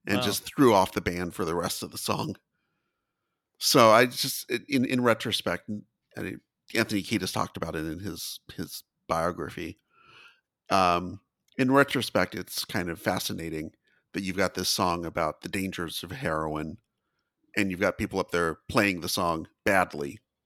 and wow. just threw off the band for the rest of the song so i just in in retrospect and anthony Kiedis talked about it in his his biography um, in retrospect it's kind of fascinating that you've got this song about the dangers of heroin and you've got people up there playing the song badly